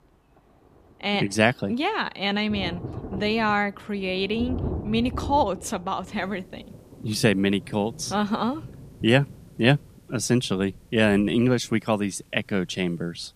and, exactly yeah and I mean they are creating mini quotes about everything. You say many cults, uh-huh, yeah, yeah, essentially, yeah, in English, we call these echo chambers,